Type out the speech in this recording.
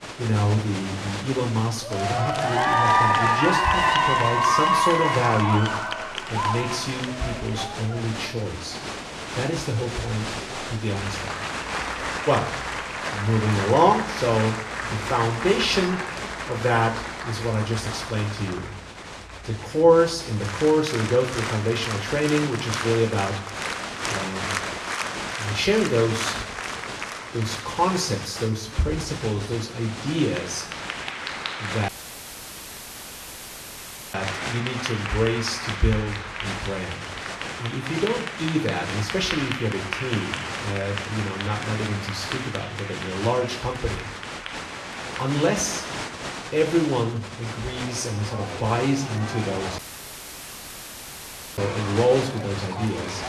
you know, the, the Elon Musk, or you don't have to do it like that. You just have to provide some sort of value that makes you people's only choice. That is the whole point with the only strategy. Well, moving along, so the foundation of that is what I just explained to you. The course in the course, we will go through foundational training, which is really about, um, you know, sharing those. Those concepts, those principles, those ideas that you need to embrace to build a brand, and if you don't do that, and especially if you have a team, uh, you know, not not even to speak about whether you're a large company, unless everyone agrees and sort of buys into those or enrolls with those ideas,